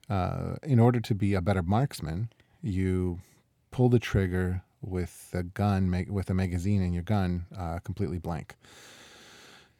in order to be a better marksman, you pull the trigger with a gun, make with a magazine, in your gun uh, completely blank,